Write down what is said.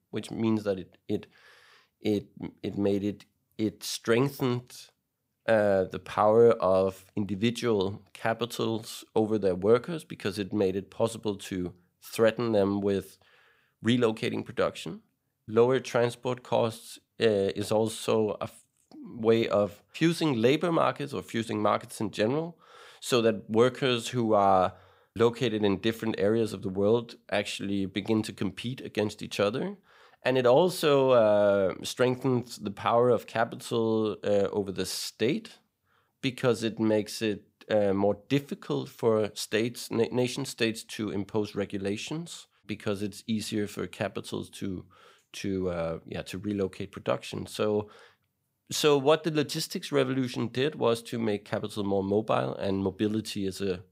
which means that it it, it, it made it it strengthened. Uh, the power of individual capitals over their workers because it made it possible to threaten them with relocating production. Lower transport costs uh, is also a f- way of fusing labor markets or fusing markets in general so that workers who are located in different areas of the world actually begin to compete against each other. And it also uh, strengthens the power of capital uh, over the state, because it makes it uh, more difficult for states, nation states, to impose regulations, because it's easier for capitals to, to, uh, yeah, to relocate production. So, so what the logistics revolution did was to make capital more mobile, and mobility is, a,